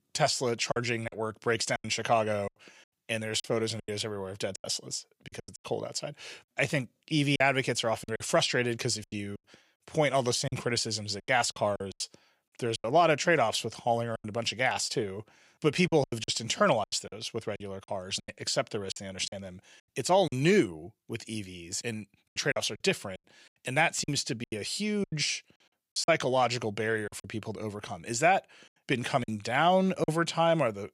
Tesla charging network breaks down in Chicago, and there's photos and videos everywhere of dead Teslas because it's cold outside. I think EV advocates are often very frustrated because if you point all those same criticisms at gas cars. There's a lot of trade-offs with hauling around a bunch of gas too. But people have just internalized those with regular cars and they accept the risk and they understand them. It's all new with EVs and the trade-offs are different. And that seems to be a huge psychological barrier for people to overcome. Is that been coming down over time? Are the